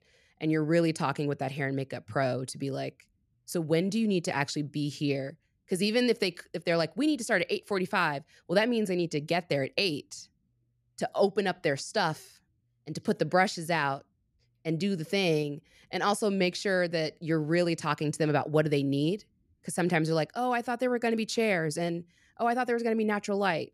and you're really talking with that hair and makeup pro to be like so when do you need to actually be here because even if, they, if they're if they like, we need to start at 8.45, well, that means they need to get there at 8 to open up their stuff and to put the brushes out and do the thing and also make sure that you're really talking to them about what do they need. Because sometimes they're like, oh, I thought there were going to be chairs and oh, I thought there was going to be natural light.